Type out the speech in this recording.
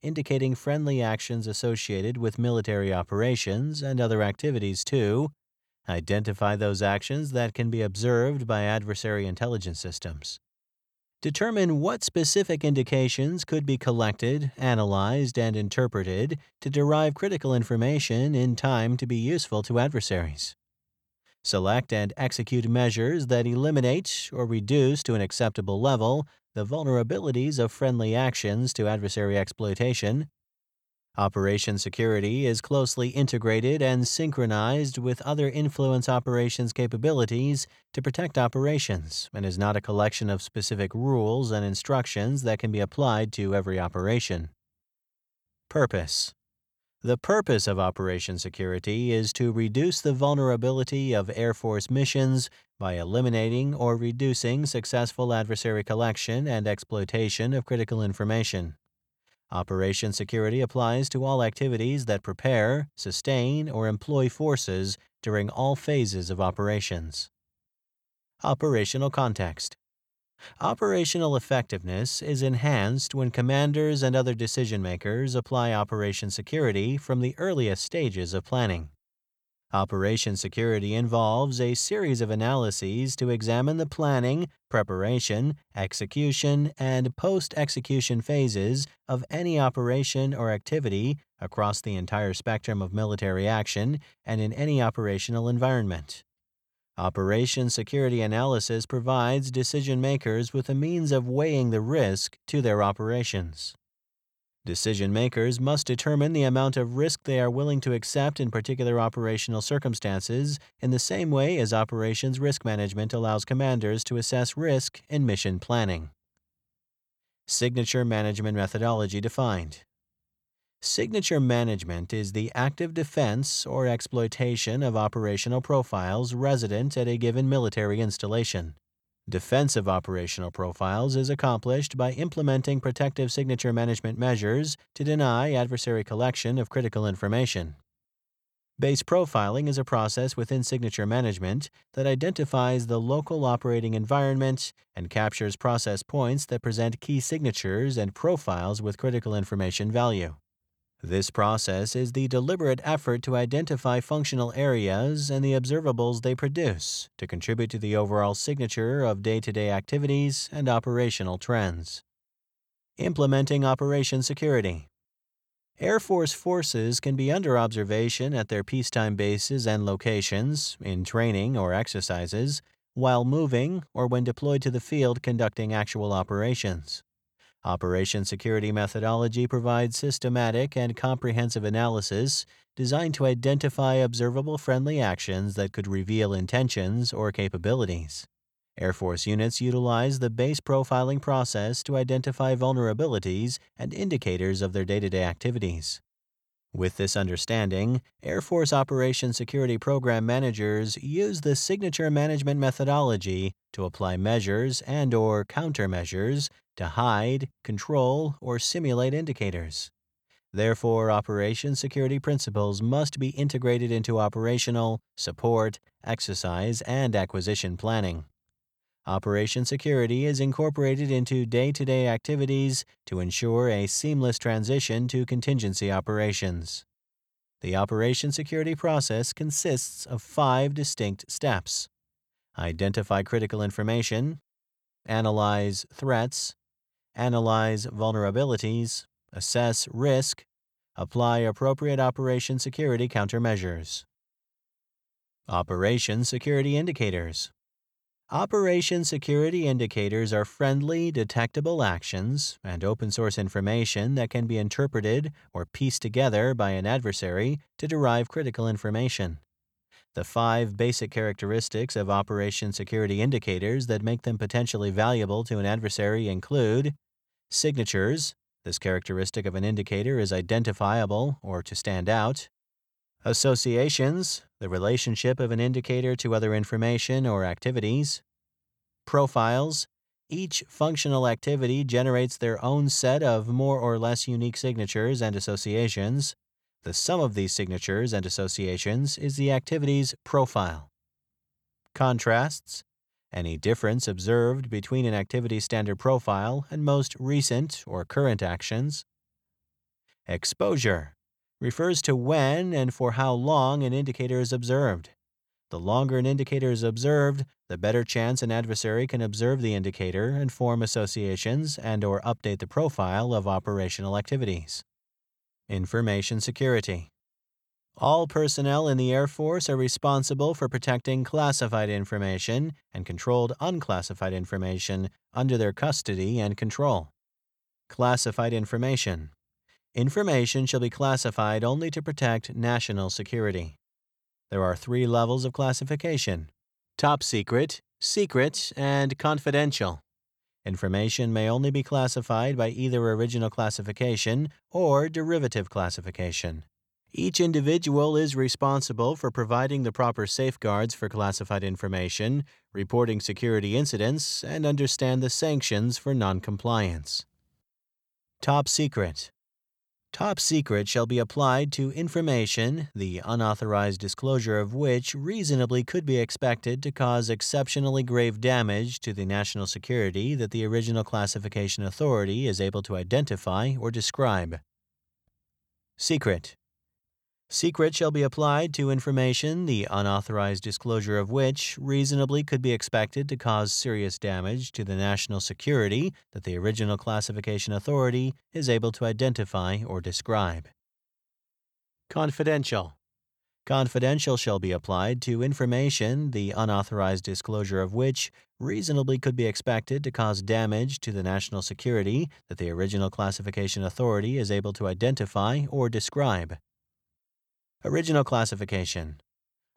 indicating friendly actions associated with military operations and other activities to identify those actions that can be observed by adversary intelligence systems. Determine what specific indications could be collected, analyzed, and interpreted to derive critical information in time to be useful to adversaries. Select and execute measures that eliminate or reduce to an acceptable level the vulnerabilities of friendly actions to adversary exploitation. Operation Security is closely integrated and synchronized with other influence operations capabilities to protect operations and is not a collection of specific rules and instructions that can be applied to every operation. Purpose The purpose of Operation Security is to reduce the vulnerability of Air Force missions by eliminating or reducing successful adversary collection and exploitation of critical information. Operation security applies to all activities that prepare, sustain, or employ forces during all phases of operations. Operational Context Operational effectiveness is enhanced when commanders and other decision makers apply operation security from the earliest stages of planning. Operation security involves a series of analyses to examine the planning, preparation, execution, and post execution phases of any operation or activity across the entire spectrum of military action and in any operational environment. Operation security analysis provides decision makers with a means of weighing the risk to their operations. Decision makers must determine the amount of risk they are willing to accept in particular operational circumstances in the same way as operations risk management allows commanders to assess risk in mission planning. Signature Management Methodology Defined Signature management is the active defense or exploitation of operational profiles resident at a given military installation. Defensive operational profiles is accomplished by implementing protective signature management measures to deny adversary collection of critical information. Base profiling is a process within signature management that identifies the local operating environment and captures process points that present key signatures and profiles with critical information value. This process is the deliberate effort to identify functional areas and the observables they produce to contribute to the overall signature of day to day activities and operational trends. Implementing Operation Security Air Force forces can be under observation at their peacetime bases and locations, in training or exercises, while moving, or when deployed to the field conducting actual operations. Operation Security Methodology provides systematic and comprehensive analysis designed to identify observable friendly actions that could reveal intentions or capabilities. Air Force units utilize the base profiling process to identify vulnerabilities and indicators of their day to day activities. With this understanding, Air Force Operation Security Program managers use the signature management methodology to apply measures and or countermeasures to hide, control, or simulate indicators. Therefore, operation security principles must be integrated into operational, support, exercise, and acquisition planning. Operation security is incorporated into day to day activities to ensure a seamless transition to contingency operations. The operation security process consists of five distinct steps identify critical information, analyze threats, analyze vulnerabilities, assess risk, apply appropriate operation security countermeasures. Operation Security Indicators Operation security indicators are friendly, detectable actions and open source information that can be interpreted or pieced together by an adversary to derive critical information. The five basic characteristics of operation security indicators that make them potentially valuable to an adversary include signatures, this characteristic of an indicator is identifiable or to stand out associations the relationship of an indicator to other information or activities profiles each functional activity generates their own set of more or less unique signatures and associations the sum of these signatures and associations is the activity's profile contrasts any difference observed between an activity standard profile and most recent or current actions exposure Refers to when and for how long an indicator is observed. The longer an indicator is observed, the better chance an adversary can observe the indicator and form associations and/or update the profile of operational activities. Information Security All personnel in the Air Force are responsible for protecting classified information and controlled unclassified information under their custody and control. Classified Information Information shall be classified only to protect national security. There are 3 levels of classification: top secret, secret, and confidential. Information may only be classified by either original classification or derivative classification. Each individual is responsible for providing the proper safeguards for classified information, reporting security incidents, and understand the sanctions for noncompliance. Top secret Top secret shall be applied to information the unauthorized disclosure of which reasonably could be expected to cause exceptionally grave damage to the national security that the original classification authority is able to identify or describe. Secret. Secret shall be applied to information the unauthorized disclosure of which reasonably could be expected to cause serious damage to the national security that the original classification authority is able to identify or describe. Confidential. Confidential shall be applied to information the unauthorized disclosure of which reasonably could be expected to cause damage to the national security that the original classification authority is able to identify or describe. Original Classification